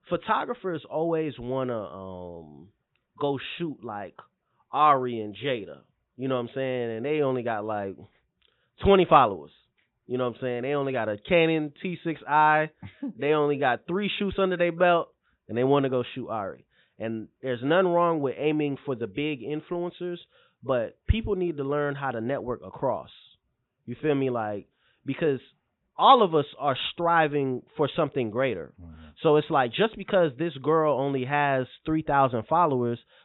photographers always want to um go shoot like ari and jada you know what i'm saying and they only got like 20 followers you know what i'm saying they only got a canon t6i they only got three shoots under their belt and they want to go shoot ari and there's nothing wrong with aiming for the big influencers but people need to learn how to network across. You feel me? Like, because all of us are striving for something greater. Mm-hmm. So it's like, just because this girl only has 3,000 followers